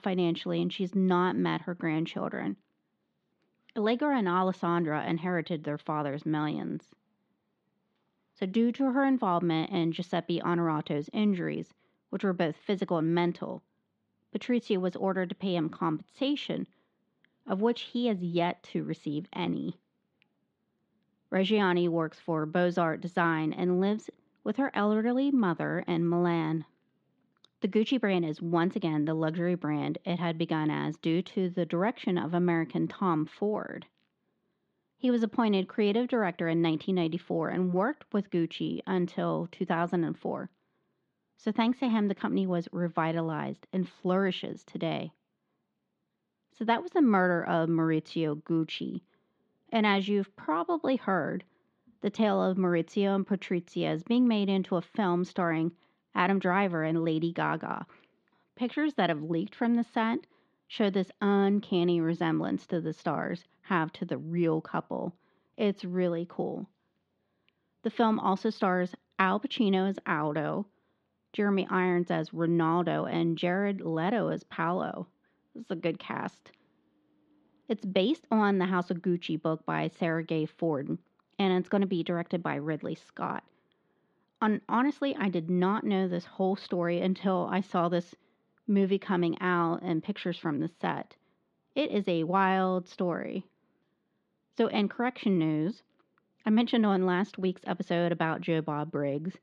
financially and she's not met her grandchildren. Allegra and Alessandra inherited their father's millions. So, due to her involvement in Giuseppe Onorato's injuries, which were both physical and mental, Patrizia was ordered to pay him compensation, of which he has yet to receive any. Reggiani works for Beaux Arts Design and lives with her elderly mother in Milan. The Gucci brand is once again the luxury brand it had begun as due to the direction of American Tom Ford. He was appointed creative director in 1994 and worked with Gucci until 2004. So, thanks to him, the company was revitalized and flourishes today. So, that was the murder of Maurizio Gucci. And as you've probably heard, the tale of Maurizio and Patrizia is being made into a film starring Adam Driver and Lady Gaga. Pictures that have leaked from the set show this uncanny resemblance to the stars have to the real couple. It's really cool. The film also stars Al Pacino as Aldo. Jeremy Irons as Ronaldo and Jared Leto as Paolo. This is a good cast. It's based on the House of Gucci book by Sarah Gay Ford and it's going to be directed by Ridley Scott. And honestly, I did not know this whole story until I saw this movie coming out and pictures from the set. It is a wild story. So, in correction news, I mentioned on last week's episode about Joe Bob Briggs